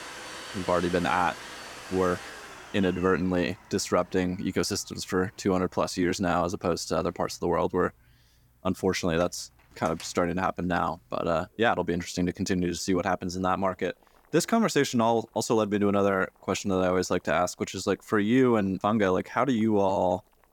we've already been at work inadvertently disrupting ecosystems for 200 plus years now as opposed to other parts of the world where unfortunately that's kind of starting to happen now but uh, yeah it'll be interesting to continue to see what happens in that market this conversation also led me to another question that I always like to ask, which is like for you and Funga, like how do you all